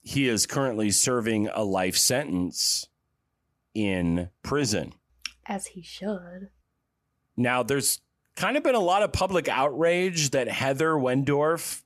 he is currently serving a life sentence in prison as he should. Now, there's Kind of been a lot of public outrage that Heather Wendorf